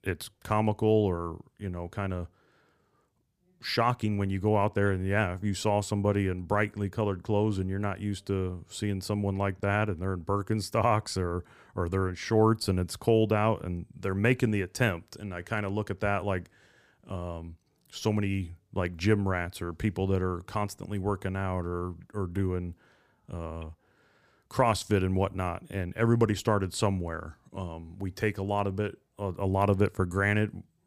it's comical or you know kind of Shocking when you go out there, and yeah, if you saw somebody in brightly colored clothes, and you're not used to seeing someone like that, and they're in Birkenstocks or or they're in shorts, and it's cold out, and they're making the attempt, and I kind of look at that like um, so many like gym rats or people that are constantly working out or or doing uh, CrossFit and whatnot, and everybody started somewhere. Um, we take a lot of it a, a lot of it for granted.